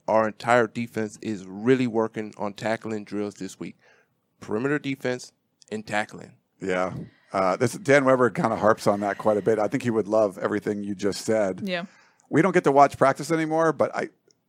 our entire defense is really working on tackling drills this week. Perimeter defense. In tackling, yeah, uh, this Dan Weber kind of harps on that quite a bit. I think he would love everything you just said. Yeah, we don't get to watch practice anymore, but